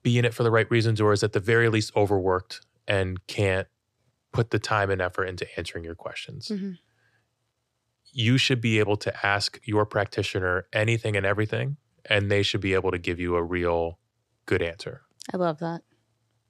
be in it for the right reasons or is at the very least overworked and can't Put the time and effort into answering your questions. Mm-hmm. You should be able to ask your practitioner anything and everything, and they should be able to give you a real good answer. I love that.